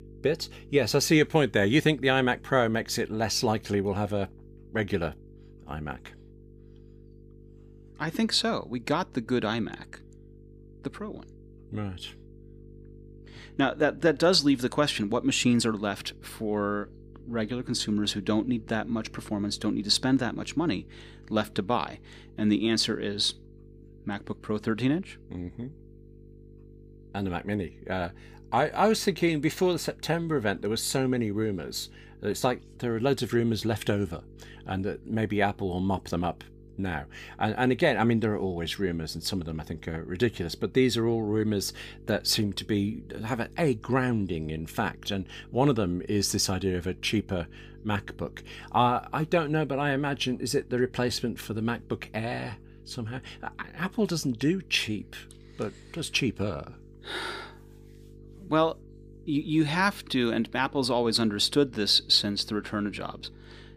Bit. Yes, I see your point there. You think the iMac Pro makes it less likely we'll have a regular iMac? I think so. We got the good iMac, the Pro one. Right. Now that that does leave the question: What machines are left for regular consumers who don't need that much performance, don't need to spend that much money, left to buy? And the answer is MacBook Pro 13-inch mm-hmm. and the Mac Mini. Uh, I was thinking before the September event, there were so many rumours. It's like there are loads of rumours left over, and that maybe Apple will mop them up now. And again, I mean, there are always rumours, and some of them I think are ridiculous, but these are all rumours that seem to be, have a grounding, in fact. And one of them is this idea of a cheaper MacBook. Uh, I don't know, but I imagine, is it the replacement for the MacBook Air somehow? Apple doesn't do cheap, but does cheaper. Well, you have to and Apple's always understood this since the return of Jobs